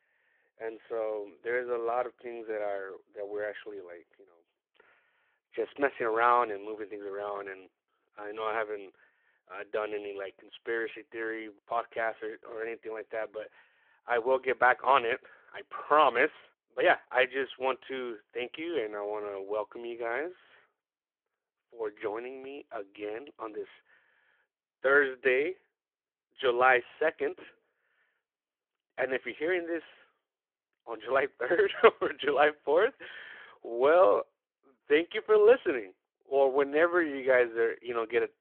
and so there's a lot of things that are that we're actually like you know just messing around and moving things around and. I know I haven't uh, done any like conspiracy theory podcasts or, or anything like that, but I will get back on it. I promise. But yeah, I just want to thank you and I want to welcome you guys for joining me again on this Thursday, July 2nd. And if you're hearing this on July 3rd or July 4th, well, thank you for listening. Or whenever you guys are, you know, get a,